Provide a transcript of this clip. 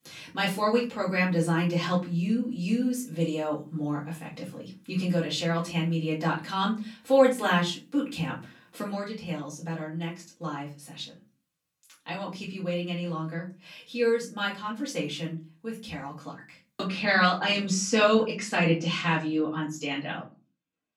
my four-week program designed to help you use video more effectively. You can go to CherylTanmedia.com forward slash bootcamp for more details about our next live session. I won't keep you waiting any longer. Here's my conversation with Carol Clark. Oh, so Carol, I am so excited to have you on standout.